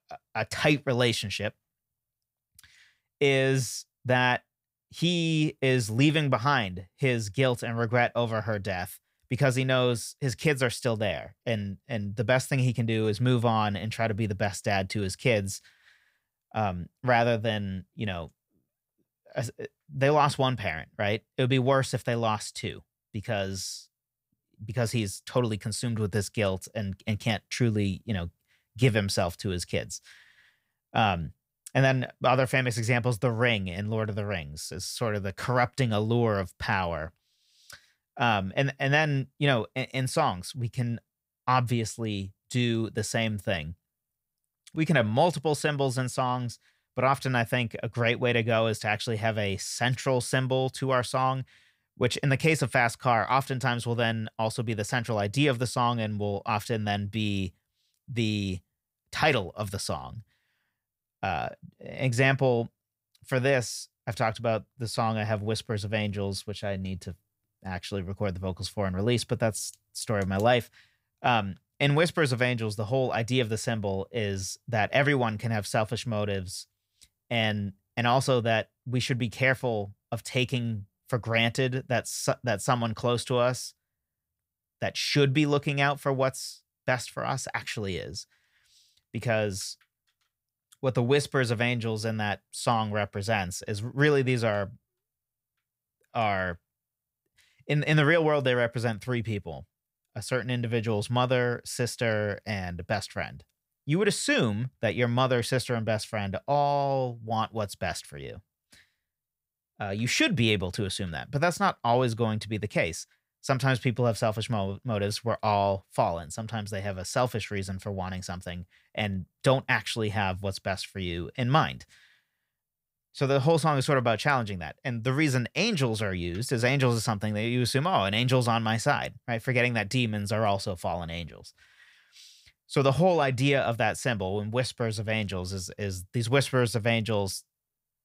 a tight relationship, is that he is leaving behind his guilt and regret over her death. Because he knows his kids are still there. And, and the best thing he can do is move on and try to be the best dad to his kids um, rather than, you know, they lost one parent, right? It would be worse if they lost two because, because he's totally consumed with this guilt and, and can't truly, you know, give himself to his kids. Um, and then other famous examples the ring in Lord of the Rings is sort of the corrupting allure of power. Um, and and then you know in, in songs we can obviously do the same thing. We can have multiple symbols in songs, but often I think a great way to go is to actually have a central symbol to our song, which in the case of Fast Car, oftentimes will then also be the central idea of the song, and will often then be the title of the song. Uh, example for this, I've talked about the song I have "Whispers of Angels," which I need to actually record the vocals for and release but that's story of my life. Um in Whispers of Angels the whole idea of the symbol is that everyone can have selfish motives and and also that we should be careful of taking for granted that su- that someone close to us that should be looking out for what's best for us actually is. Because what the Whispers of Angels in that song represents is really these are are in in the real world, they represent three people: a certain individual's mother, sister, and best friend. You would assume that your mother, sister, and best friend all want what's best for you. Uh, you should be able to assume that, but that's not always going to be the case. Sometimes people have selfish mo- motives. We're all fallen. Sometimes they have a selfish reason for wanting something and don't actually have what's best for you in mind. So, the whole song is sort of about challenging that. And the reason angels are used is angels is something that you assume, oh, an angel's on my side, right? Forgetting that demons are also fallen angels. So, the whole idea of that symbol and whispers of angels is, is these whispers of angels